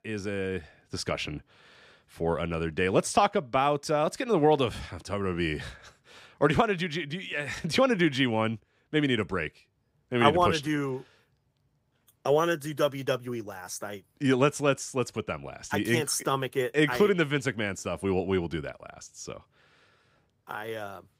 is a discussion for another day. Let's talk about uh let's get into the world of WWE. or do you want to do G do you, uh, you want to do G1? Maybe you need a break. Maybe you need I want to do I want to do WWE last. I yeah, let's let's let's put them last. I In, can't stomach it. Including I, the Vince McMahon stuff. We will, we will do that last. So I